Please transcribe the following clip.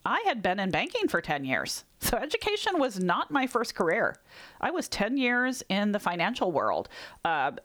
i had been in banking for 10 years so education was not my first career i was 10 years in the financial world